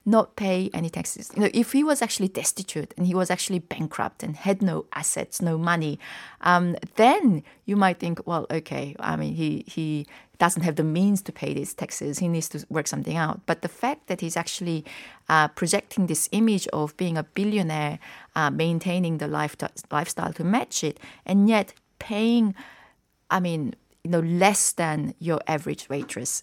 Not pay any taxes. You know, if he was actually destitute and he was actually bankrupt and had no assets, no money, um, then you might think, well, okay. I mean, he he doesn't have the means to pay these taxes. He needs to work something out. But the fact that he's actually uh, projecting this image of being a billionaire, uh, maintaining the life to, lifestyle to match it, and yet paying, I mean. You know, less than your average waitress.